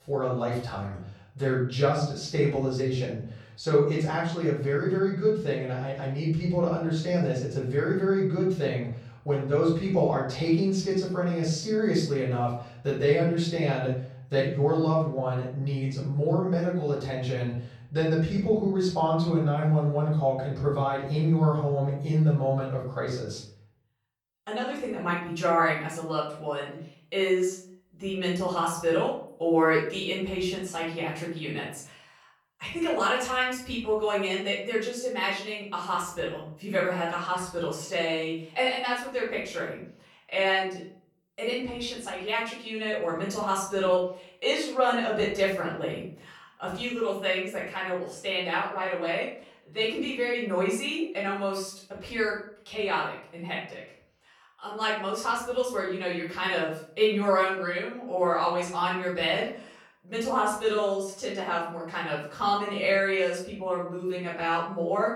a lifetime. They're just stabilization. So it's actually a very, very good thing. And I, I need people to understand this. It's a very, very good thing when those people are taking schizophrenia seriously enough that they understand that your loved one needs more medical attention than the people who respond to a 911 call can provide in your home in the moment of crisis. another thing that might be jarring as a loved one is the mental hospital or the inpatient psychiatric units i think a lot of times people going in they, they're just imagining a hospital if you've ever had like a hospital stay and, and that's what they're picturing and an inpatient psychiatric unit or a mental hospital is run a bit differently. A few little things that kind of will stand out right away. They can be very noisy and almost appear chaotic and hectic. Unlike most hospitals where you know you're kind of in your own room or always on your bed, mental hospitals tend to have more kind of common areas, people are moving about more.